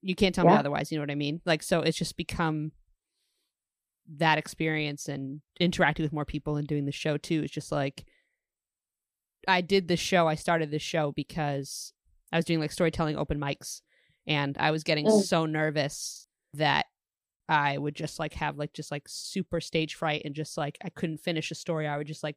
You can't tell me yeah. otherwise, you know what I mean? Like so it's just become that experience and interacting with more people and doing the show too It's just like I did the show, I started the show because i was doing like storytelling open mics and i was getting oh. so nervous that i would just like have like just like super stage fright and just like i couldn't finish a story i would just